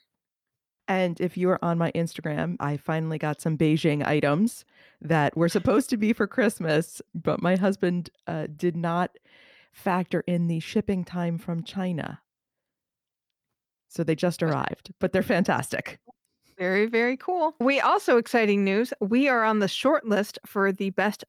And if you are on my Instagram, I finally got some Beijing items that were supposed to be for Christmas, but my husband uh, did not factor in the shipping time from China. So they just arrived, but they're fantastic. Very very cool. We also exciting news. We are on the short list for the best